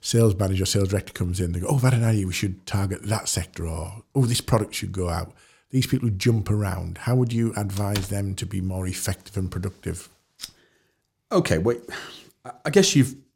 sales manager or sales director comes in, they go, oh, I've had an idea, we should target that sector, or, oh, this product should go out. These people who jump around. How would you advise them to be more effective and productive? Okay, well, I guess you've